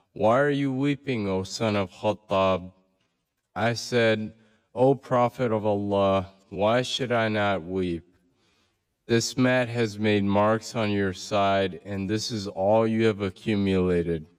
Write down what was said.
Why are you weeping, O son of Khattab? I said, O Prophet of Allah, why should I not weep? This mat has made marks on your side, and this is all you have accumulated.